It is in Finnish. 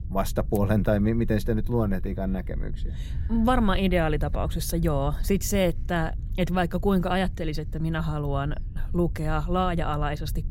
vastapuolen tai miten sitä nyt luonnetiikan näkemyksiä. Varmaan ideaalitapauksessa joo. Sitten se, että et vaikka kuinka ajattelisi, että minä haluan lukea laaja-alaisesti